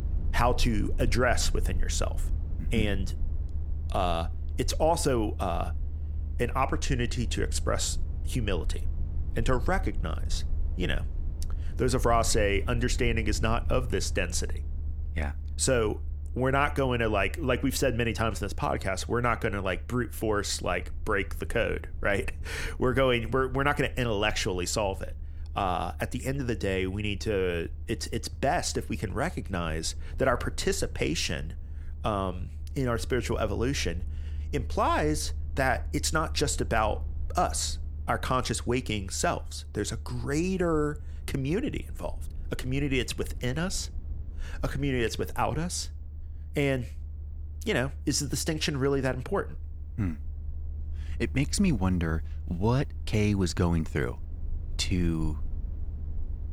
how to address within yourself. Mm-hmm. And, uh, it's also, uh, an opportunity to express humility and to recognize, you know, those of Ross say understanding is not of this density. Yeah. So, we're not going to like, like we've said many times in this podcast, we're not going to like brute force, like break the code, right? We're going, we're, we're not going to intellectually solve it. Uh, at the end of the day, we need to, it's, it's best if we can recognize that our participation um, in our spiritual evolution implies that it's not just about us, our conscious waking selves. There's a greater community involved, a community that's within us. A community that's without us, and you know, is the distinction really that important? Hmm. It makes me wonder what Kay was going through to